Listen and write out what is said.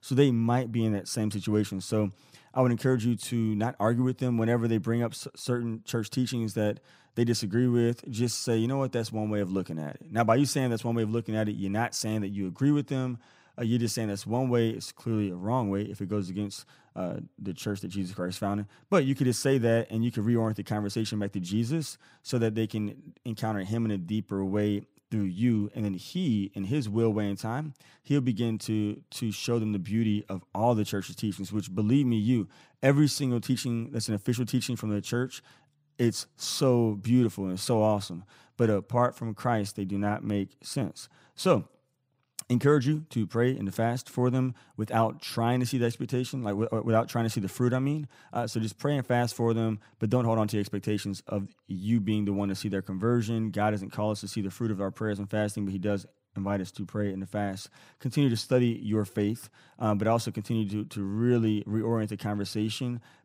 so they might be in that same situation so i would encourage you to not argue with them whenever they bring up certain church teachings that they disagree with just say you know what that's one way of looking at it now by you saying that's one way of looking at it you're not saying that you agree with them you're just saying that's one way it's clearly a wrong way if it goes against uh, the church that jesus christ founded but you could just say that and you could reorient the conversation back to jesus so that they can encounter him in a deeper way through you and then he in his will way in time he'll begin to to show them the beauty of all the church's teachings which believe me you every single teaching that's an official teaching from the church it's so beautiful and so awesome but apart from christ they do not make sense so Encourage you to pray and to fast for them without trying to see the expectation, like w- without trying to see the fruit. I mean, uh, so just pray and fast for them, but don't hold on to the expectations of you being the one to see their conversion. God doesn't call us to see the fruit of our prayers and fasting, but He does invite us to pray and to fast. Continue to study your faith, uh, but also continue to, to really reorient the conversation